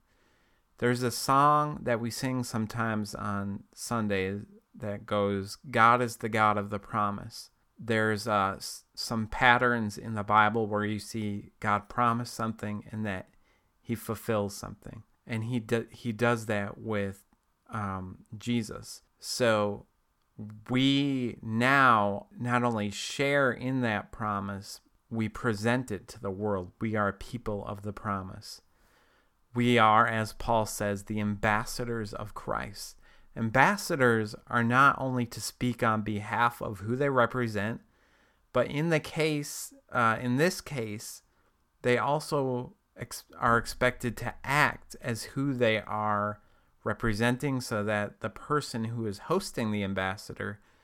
there's a song that we sing sometimes on sundays that goes god is the god of the promise there's uh, some patterns in the Bible where you see God promise something and that he fulfills something. And he, do- he does that with um, Jesus. So we now not only share in that promise, we present it to the world. We are people of the promise. We are, as Paul says, the ambassadors of Christ. Ambassadors are not only to speak on behalf of who they represent, but in the case, uh, in this case, they also ex- are expected to act as who they are representing so that the person who is hosting the ambassador